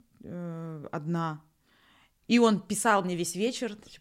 одна. И он писал мне весь вечер,